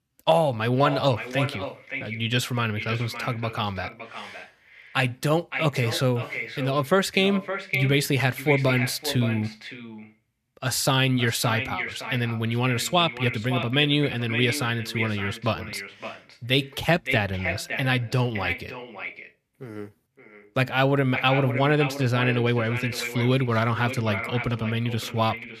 oh, my one... Oh, thank you. You just reminded me because I was going to talk about combat. I don't... Okay, so in the first game, you basically had four buttons to assign your psi powers. And then when you wanted to swap, you have to bring up a menu and then reassign it to one of your buttons. They kept that in this, and I don't like it. Mm-hmm. Like I would, I would have wanted them to design in a way where everything's fluid, where I don't have to like open up a menu to swap